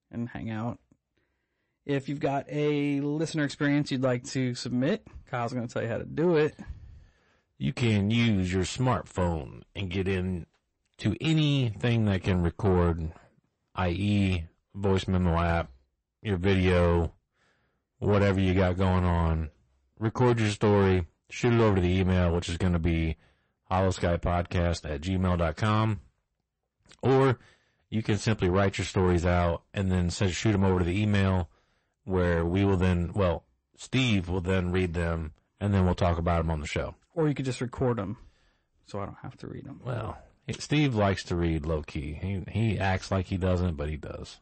and hang out. If you've got a listener experience you'd like to submit, Kyle's going to tell you how to do it. You can use your smartphone and get in to anything that can record, i.e., voice memo app, your video. Whatever you got going on, record your story, shoot it over to the email, which is going to be hollowskypodcast at gmail.com. Or you can simply write your stories out and then shoot them over to the email, where we will then, well, Steve will then read them and then we'll talk about them on the show. Or you could just record them so I don't have to read them. Well, Steve likes to read low key, he, he acts like he doesn't, but he does.